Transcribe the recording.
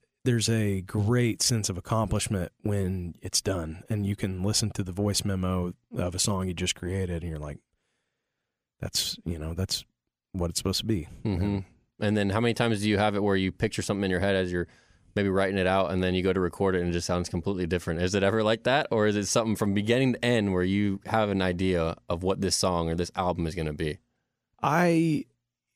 there's a great sense of accomplishment when it's done, and you can listen to the voice memo of a song you just created, and you're like, "That's, you know, that's what it's supposed to be." Mm-hmm. Yeah. And then, how many times do you have it where you picture something in your head as you're Maybe writing it out and then you go to record it and it just sounds completely different. Is it ever like that, or is it something from beginning to end where you have an idea of what this song or this album is going to be? I,